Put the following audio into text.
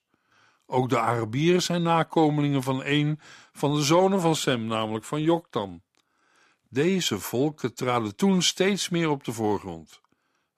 Ook de Arabieren zijn nakomelingen van een van de zonen van Sem, namelijk van Joktan. Deze volken traden toen steeds meer op de voorgrond.